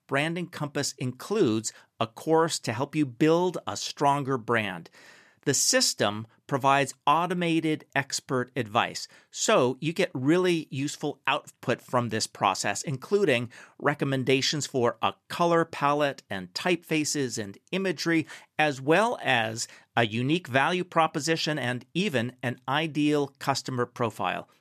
Branding Compass includes a course to help you build a stronger brand. The system provides automated expert advice. So you get really useful output from this process, including recommendations for a color palette and typefaces and imagery, as well as a unique value proposition and even an ideal customer profile.